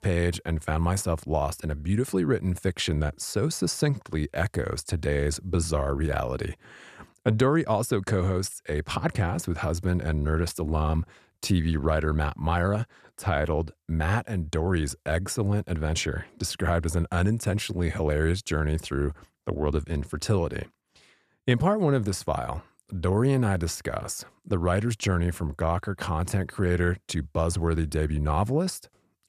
page and found myself lost in a beautifully written fiction that so succinctly echoes today's bizarre reality. Dory also co-hosts a podcast with husband and nerdist alum TV writer Matt Myra titled Matt and Dory's Excellent Adventure, described as an unintentionally hilarious journey through the world of infertility. In part one of this file, Dory and I discuss the writer's journey from gawker content creator to buzzworthy debut novelist,